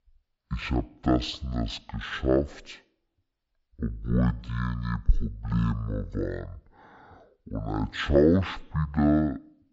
ich habe das und das geschafft, obwohl die in die Probleme waren. Und als Schauspieler